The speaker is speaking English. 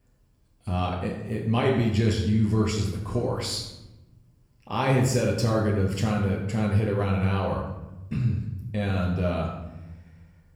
uh, it, it might be just you versus the course i had set a target of trying to, trying to hit around an hour. and, uh,